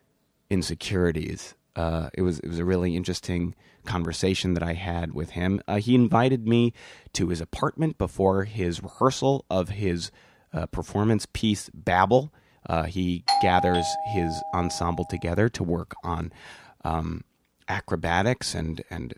insecurities. Uh, it was it was a really interesting conversation that I had with him. Uh, he invited me to his apartment before his rehearsal of his uh, performance piece Babel. Uh, he gathers his ensemble together to work on. Um, Acrobatics and, and